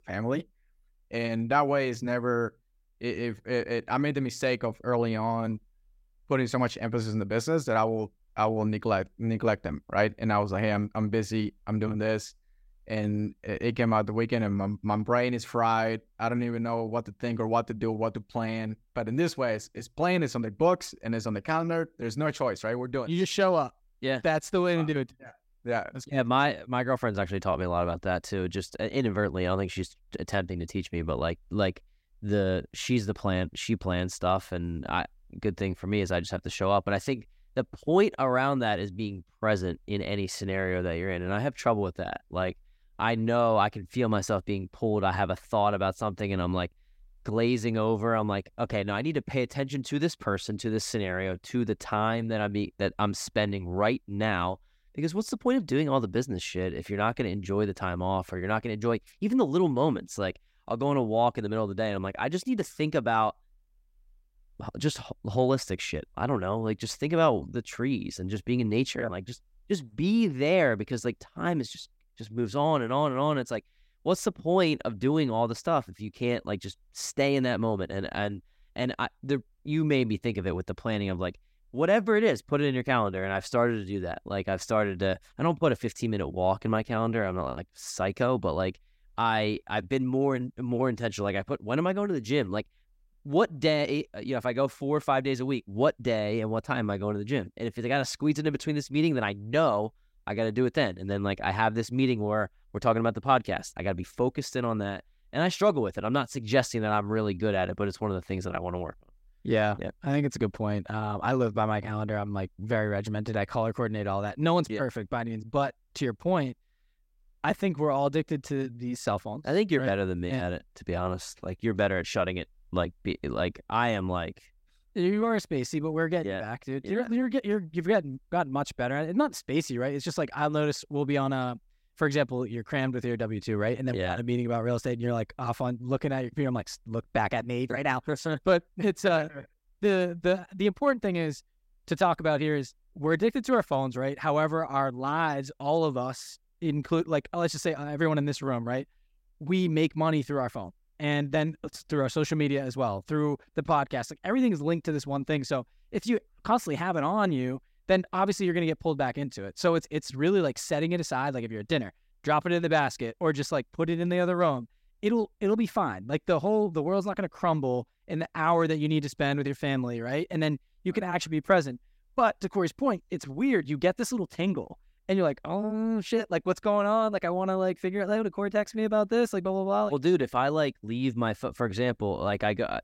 family, and that way it's never. If it, it, it, it, I made the mistake of early on putting so much emphasis in the business that I will I will neglect neglect them, right? And I was like, hey, I'm I'm busy. I'm doing this and it came out the weekend and my, my brain is fried i don't even know what to think or what to do what to plan but in this way it's, it's playing it's on the books and it's on the calendar there's no choice right we're doing it. you just show up yeah that's the way to um, do it today. yeah cool. yeah my my girlfriend's actually taught me a lot about that too just inadvertently i don't think she's attempting to teach me but like like the she's the plan she plans stuff and i good thing for me is i just have to show up but i think the point around that is being present in any scenario that you're in and i have trouble with that like I know I can feel myself being pulled I have a thought about something and I'm like glazing over I'm like okay now I need to pay attention to this person to this scenario to the time that I'm that I'm spending right now because what's the point of doing all the business shit if you're not going to enjoy the time off or you're not going to enjoy even the little moments like I'll go on a walk in the middle of the day and I'm like I just need to think about just holistic shit I don't know like just think about the trees and just being in nature and like just just be there because like time is just just moves on and on and on. It's like, what's the point of doing all the stuff if you can't like just stay in that moment? And and and I, the, you made me think of it with the planning of like whatever it is, put it in your calendar. And I've started to do that. Like I've started to. I don't put a fifteen minute walk in my calendar. I'm not like psycho, but like I I've been more and more intentional. Like I put, when am I going to the gym? Like what day? You know, if I go four or five days a week, what day and what time am I going to the gym? And if I got like, kind of to squeeze it in between this meeting, then I know i got to do it then and then like i have this meeting where we're talking about the podcast i got to be focused in on that and i struggle with it i'm not suggesting that i'm really good at it but it's one of the things that i want to work on. Yeah, yeah i think it's a good point um, i live by my calendar i'm like very regimented i color coordinate all that no one's yeah. perfect by any means but to your point i think we're all addicted to these cell phones i think you're right? better than me yeah. at it to be honest like you're better at shutting it like be like i am like you are a spacey, but we're getting yeah. back. Dude. You're yeah. you're, get, you're you've gotten, gotten much better, and it. not spacey, right? It's just like I notice we'll be on a, for example, you're crammed with your W two, right? And then yeah. we had a meeting about real estate, and you're like off on looking at your computer. I'm like, look back at me right now. But it's uh the the the important thing is to talk about here is we're addicted to our phones, right? However, our lives, all of us, include like oh, let's just say everyone in this room, right? We make money through our phone. And then through our social media as well, through the podcast. Like everything is linked to this one thing. So if you constantly have it on you, then obviously you're gonna get pulled back into it. So it's it's really like setting it aside, like if you're at dinner, drop it in the basket, or just like put it in the other room, it'll it'll be fine. Like the whole the world's not gonna crumble in the hour that you need to spend with your family, right? And then you can actually be present. But to Corey's point, it's weird. You get this little tingle and you're like oh shit like what's going on like i want to like figure out how to cortex me about this like blah blah blah well dude if i like leave my ph- for example like i got